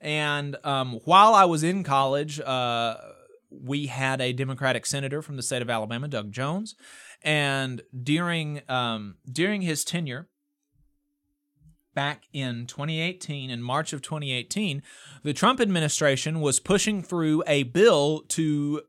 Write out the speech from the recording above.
and um, while I was in college, uh, we had a Democratic senator from the state of Alabama, Doug Jones, and during um, during his tenure back in 2018 in march of 2018 the trump administration was pushing through a bill to